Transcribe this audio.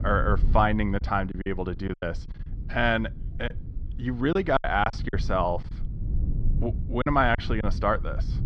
or, or finding the time to be able to do this. And it, you really got to ask yourself, w- when am I actually going to start this?